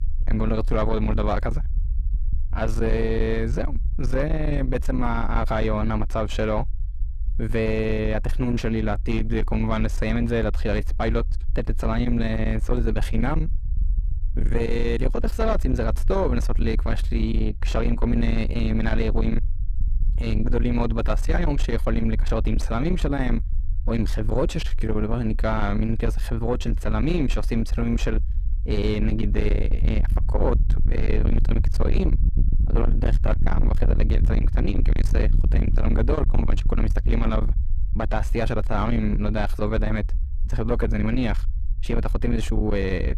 הם גם לא רצו לעבוד מול דבר כזה. אז uh, זהו, זה בעצם הרעיון, המצב שלו, והתכנון שלי לעתיד כמובן לסיים את זה, להתחיל להריץ פיילוט, לתת לצלמים, לעשות את זה בחינם, ולראות איך זה רץ, אם זה רץ טוב, ולנסות, כבר יש לי קשרים עם כל מיני אה, מנהלי אירועים אה, גדולים מאוד בתעשייה היום, שיכולים לקשר אותי עם צלמים שלהם, או עם חברות שיש, כאילו, דבר שנקרא, מין כזה חברות של צלמים, שעושים צלמים של, אה, נגיד, אה, אה, הפקות, אה, דברים יותר מקצועיים. אז הוא לא לדרך דרכם, ואחרי זה להגיע לצלמים קטנים, כי אם אני עושה חותם עם צלם גדול, כמובן שכולם מסתכלים עליו בתעשייה של הצלמים, לא יודע איך זה עובד האמת. צריך לבדוק את זה, אני מניח. שאם אתה חותם איזשהו אה,